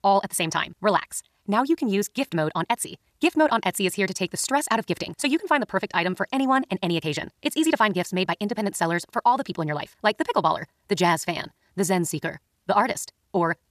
all at the same time. Relax. Now you can use gift mode on Etsy. Gift mode on Etsy is here to take the stress out of gifting so you can find the perfect item for anyone and any occasion. It's easy to find gifts made by independent sellers for all the people in your life, like the pickleballer, the jazz fan, the zen seeker, the artist, or